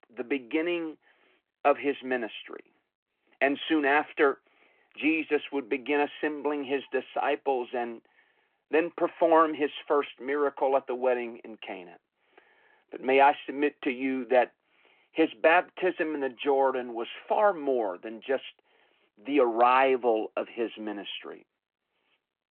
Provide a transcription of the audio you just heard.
the beginning of his ministry and soon after Jesus would begin assembling his disciples and then perform his first miracle at the wedding in cana but may i submit to you that his baptism in the jordan was far more than just the arrival of his ministry